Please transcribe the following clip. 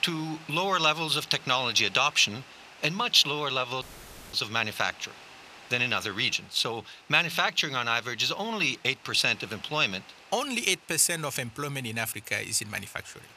to lower levels of technology adoption and much lower levels of manufacturing. Than in other regions. So, manufacturing on average is only 8% of employment. Only 8% of employment in Africa is in manufacturing.